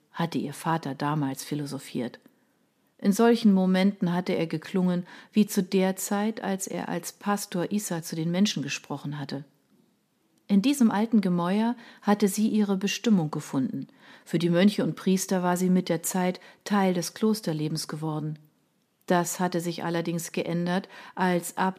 hatte ihr Vater damals philosophiert. In solchen Momenten hatte er geklungen, wie zu der Zeit, als er als Pastor Isa zu den Menschen gesprochen hatte. In diesem alten Gemäuer hatte sie ihre Bestimmung gefunden. Für die Mönche und Priester war sie mit der Zeit Teil des Klosterlebens geworden. Das hatte sich allerdings geändert, als